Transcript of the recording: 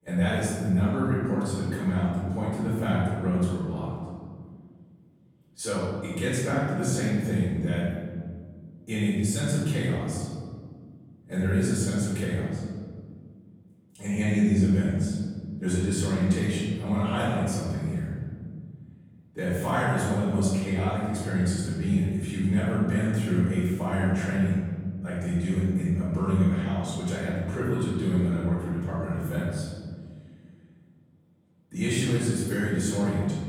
And that is the number of reports that have come out that point to the fact that roads were blocked. So it gets back to the same thing that in a sense of chaos, and there is a sense of chaos, in any of these events, there's a disorientation. I want to highlight something here, that fire is one of the most chaotic experiences to be in. If you've never been through a fire training like they do in, in a burning of a house, which I had the privilege of doing when I worked for Department of Defense. The issue is, it's very disorienting.